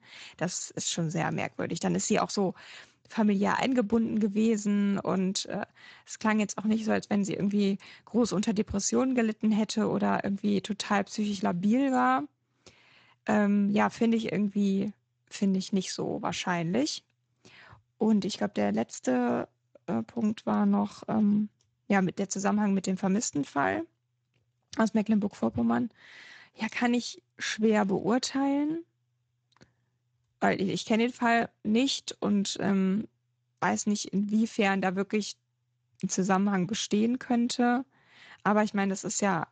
das ist schon sehr merkwürdig. Dann ist sie auch so familiär eingebunden gewesen. Und äh, es klang jetzt auch nicht so, als wenn sie irgendwie groß unter Depressionen gelitten hätte oder irgendwie total psychisch labil war. Ähm, ja, finde ich irgendwie, finde ich nicht so wahrscheinlich. Und ich glaube, der letzte äh, Punkt war noch, ähm, ja, mit der Zusammenhang mit dem Vermisstenfall aus Mecklenburg-Vorpommern. Ja, kann ich schwer beurteilen. Weil ich, ich kenne den Fall nicht und ähm, weiß nicht, inwiefern da wirklich ein Zusammenhang bestehen könnte. Aber ich meine, das ist ja